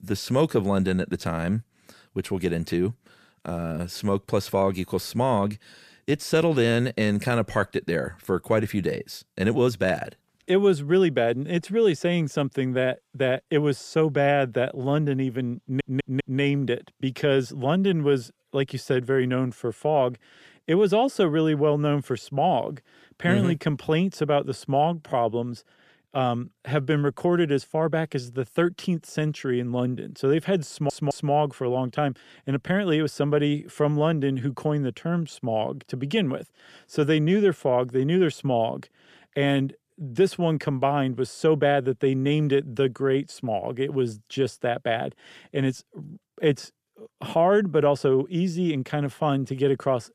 the smoke of London at the time, which we'll get into, uh, smoke plus fog equals smog. It settled in and kind of parked it there for quite a few days, and it was bad. It was really bad, and it's really saying something that that it was so bad that London even named it because London was, like you said, very known for fog. It was also really well known for smog. Apparently, mm-hmm. complaints about the smog problems. Um, have been recorded as far back as the 13th century in London. So they've had smog for a long time, and apparently it was somebody from London who coined the term smog to begin with. So they knew their fog, they knew their smog, and this one combined was so bad that they named it the Great Smog. It was just that bad, and it's it's hard but also easy and kind of fun to get across